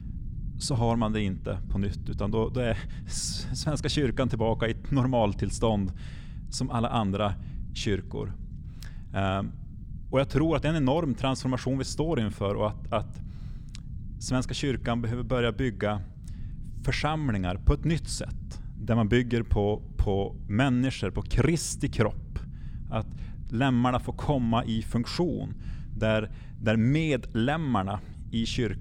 så har man det inte på nytt, utan då, då är Svenska kyrkan tillbaka i ett normaltillstånd, som alla andra kyrkor. Um, och jag tror att det är en enorm transformation vi står inför, och att, att Svenska kyrkan behöver börja bygga församlingar på ett nytt sätt, där man bygger på, på människor, på Kristi kropp. Att lemmarna får komma i funktion, där, där medlemmarna i